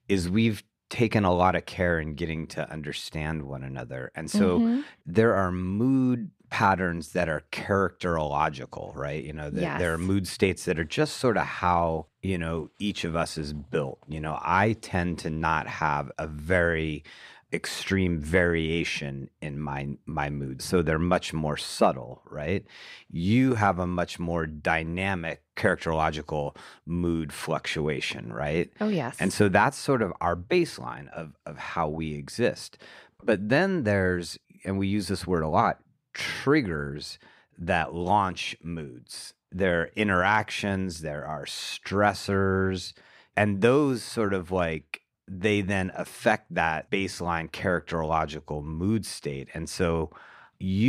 is we've taken a lot of care in getting to understand one another and so mm-hmm. there are mood patterns that are characterological right you know th- yes. there are mood states that are just sort of how you know each of us is built you know i tend to not have a very extreme variation in my my mood so they're much more subtle right you have a much more dynamic characterological mood fluctuation right oh yes and so that's sort of our baseline of of how we exist but then there's and we use this word a lot triggers that launch moods there are interactions there are stressors and those sort of like they then affect that baseline characterological mood state and so